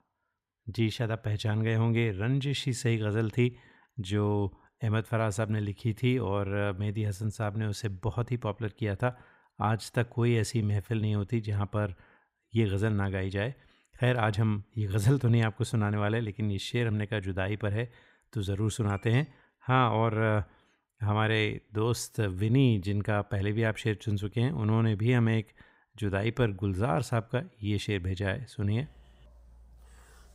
जी शायद आप पहचान गए होंगे रंजिश ही सही गज़ल थी जो अहमद फराज साहब ने लिखी थी और मेदी हसन साहब ने उसे बहुत ही पॉपुलर किया था आज तक कोई ऐसी महफिल नहीं होती जहाँ पर यह गज़ल ना गाई जाए खैर आज हम ये ग़ज़ल तो नहीं आपको सुनाने वाले लेकिन ये शेर हमने कहा जुदाई पर है तो ज़रूर सुनाते हैं हाँ और हमारे दोस्त विनी जिनका पहले भी आप शेर चुन चुके हैं उन्होंने भी हमें एक जुदाई पर गुलजार साहब का ये शेर भेजा है सुनिए